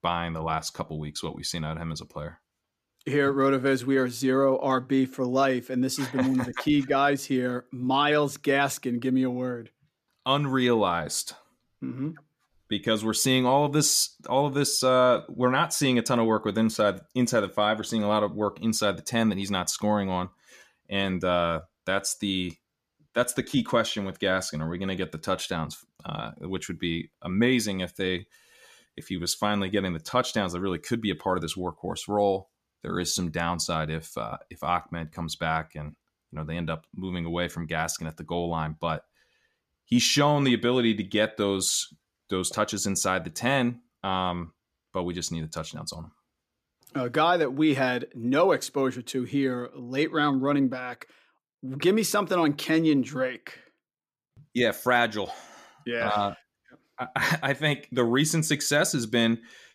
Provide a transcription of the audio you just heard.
buying the last couple weeks what we've seen out of him as a player. Here at Rotovez, we are zero RB for life, and this has been one of the key guys here, Miles Gaskin. Give me a word, unrealized, mm-hmm. because we're seeing all of this. All of this, uh, we're not seeing a ton of work with inside inside the five. We're seeing a lot of work inside the ten that he's not scoring on, and uh, that's the that's the key question with Gaskin. Are we going to get the touchdowns? Uh, which would be amazing if they if he was finally getting the touchdowns that really could be a part of this workhorse role. There is some downside if uh if Ahmed comes back and you know they end up moving away from Gaskin at the goal line, but he's shown the ability to get those those touches inside the 10. Um, but we just need the touchdowns on him. A guy that we had no exposure to here, late round running back. Give me something on Kenyon Drake. Yeah, fragile. Yeah. Uh, i think the recent success has been